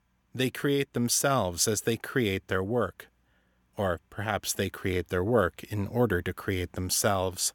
they create themselves as they create their work. Or perhaps they create their work in order to create themselves.